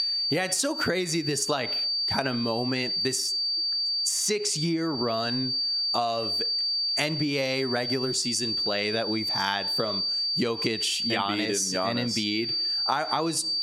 yeah it's so crazy this like kind of moment this 6 year run of NBA regular season play that we've had from Jokic, Giannis, and, Giannis. and Embiid. I, I was